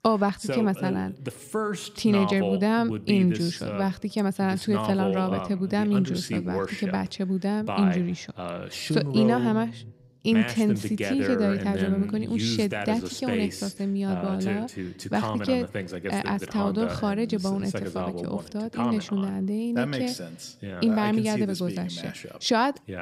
او وقتی که مثلا تینیجر بودم اینجور شد وقتی که مثلا توی فلان رابطه بودم اینجور شد وقتی که بچه بودم اینجوری شد سو so اینا همش اینتنسیتی که داری تجربه میکنی اون شدتی که اون احساس میاد بالا وقتی که از تعادل خارج با اون اتفاقی که افتاد این نشون دهنده اینه که این برمیگرده به گذشته شاید